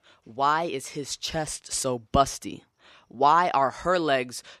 Why is his chest so busty? Why are her legs